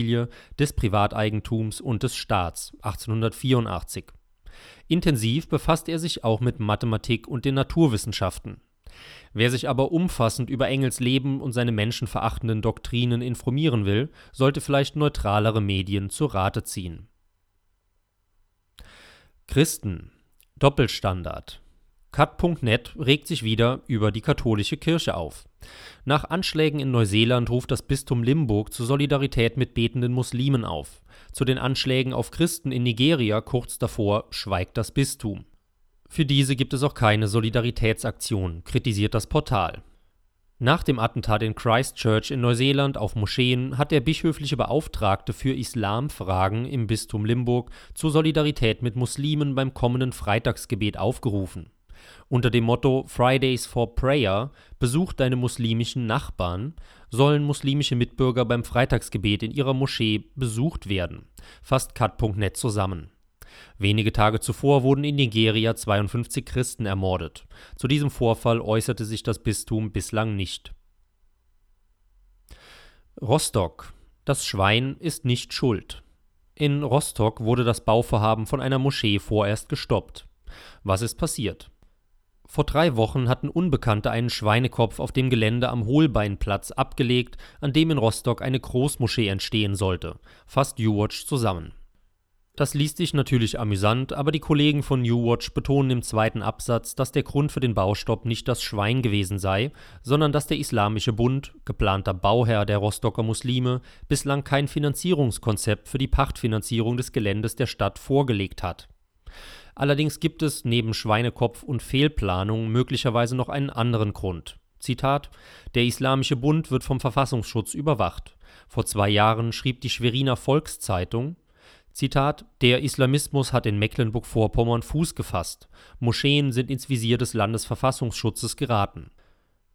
des Privateigentums und des Staats 1884. Intensiv befasste er sich auch mit Mathematik und den Naturwissenschaften. Wer sich aber umfassend über Engels Leben und seine menschenverachtenden Doktrinen informieren will, sollte vielleicht neutralere Medien zu Rate ziehen. Christen, Doppelstandard. Kat.net regt sich wieder über die katholische Kirche auf. Nach Anschlägen in Neuseeland ruft das Bistum Limburg zur Solidarität mit betenden Muslimen auf. Zu den Anschlägen auf Christen in Nigeria kurz davor schweigt das Bistum. Für diese gibt es auch keine Solidaritätsaktion, kritisiert das Portal. Nach dem Attentat in Christchurch in Neuseeland auf Moscheen hat der bischöfliche Beauftragte für Islamfragen im Bistum Limburg zur Solidarität mit Muslimen beim kommenden Freitagsgebet aufgerufen. Unter dem Motto Fridays for Prayer besucht deine muslimischen Nachbarn sollen muslimische Mitbürger beim Freitagsgebet in ihrer Moschee besucht werden, fast cut.net zusammen. Wenige Tage zuvor wurden in Nigeria 52 Christen ermordet. Zu diesem Vorfall äußerte sich das Bistum bislang nicht. Rostock, das Schwein ist nicht schuld. In Rostock wurde das Bauvorhaben von einer Moschee vorerst gestoppt. Was ist passiert? Vor drei Wochen hatten Unbekannte einen Schweinekopf auf dem Gelände am Hohlbeinplatz abgelegt, an dem in Rostock eine Großmoschee entstehen sollte, fast Youworts zusammen. Das liest sich natürlich amüsant, aber die Kollegen von New Watch betonen im zweiten Absatz, dass der Grund für den Baustopp nicht das Schwein gewesen sei, sondern dass der Islamische Bund, geplanter Bauherr der Rostocker Muslime, bislang kein Finanzierungskonzept für die Pachtfinanzierung des Geländes der Stadt vorgelegt hat. Allerdings gibt es neben Schweinekopf und Fehlplanung möglicherweise noch einen anderen Grund. Zitat Der Islamische Bund wird vom Verfassungsschutz überwacht. Vor zwei Jahren schrieb die Schweriner Volkszeitung, Zitat Der Islamismus hat in Mecklenburg Vorpommern Fuß gefasst, Moscheen sind ins Visier des Landesverfassungsschutzes geraten.